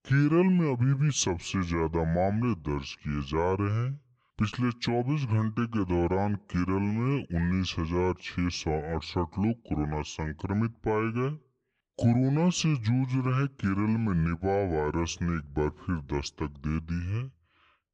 केरल में अभी भी सबसे ज्यादा मामले दर्ज किए जा रहे हैं पिछले 24 घंटे के दौरान केरल में उन्नीस लोग कोरोना संक्रमित पाए गए कोरोना से जूझ रहे केरल में निपाह वायरस ने एक बार फिर दस्तक दे दी है